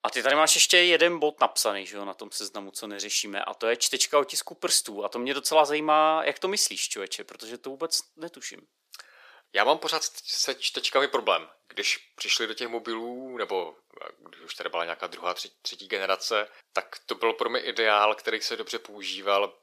A ty tady máš ještě jeden bod napsaný že jo, na tom seznamu, co neřešíme, a to je čtečka otisku prstů. A to mě docela zajímá, jak to myslíš, člověče, protože to vůbec netuším. Já mám pořád se čtečkami problém. Když přišli do těch mobilů, nebo když už tady byla nějaká druhá, tři, třetí, generace, tak to byl pro mě ideál, který se dobře používal,